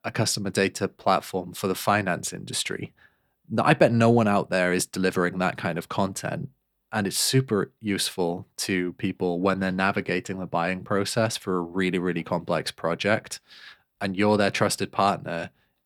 a customer data platform for the finance industry. I bet no one out there is delivering that kind of content. And it's super useful to people when they're navigating the buying process for a really, really complex project. And you're their trusted partner.